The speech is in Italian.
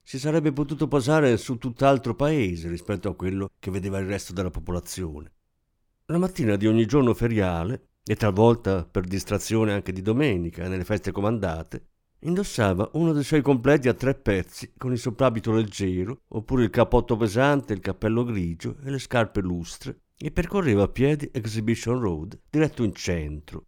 si sarebbe potuto basare su tutt'altro paese rispetto a quello che vedeva il resto della popolazione. La mattina di ogni giorno feriale e talvolta per distrazione anche di domenica nelle feste comandate, indossava uno dei suoi completi a tre pezzi con il soprabito leggero oppure il cappotto pesante, il cappello grigio e le scarpe lustre, e percorreva a piedi Exhibition Road diretto in centro